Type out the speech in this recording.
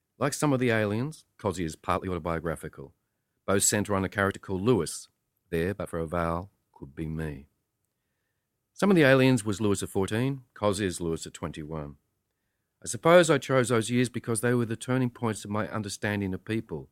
Like some of the aliens, Cosy is partly autobiographical. Both centre on a character called Lewis. There, but for a vowel, could be me. Some of the aliens was Lewis of fourteen. Cosy is Lewis at twenty-one. I suppose I chose those years because they were the turning points of my understanding of people.